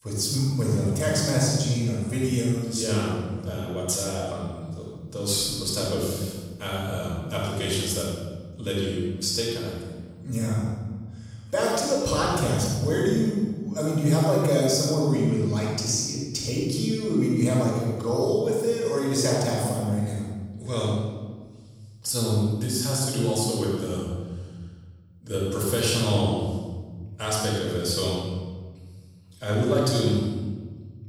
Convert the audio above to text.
with with you know text messaging or videos, yeah, or, or, uh, WhatsApp and th- those those type of uh, um, applications that. Let you stay connected, you know, yeah back to the podcast where do you i mean do you have like a somewhere where you would like to see it take you? I mean, do you have like a goal with it or you just have to have fun right now well so this has to do also with the the professional aspect of it, so I would like to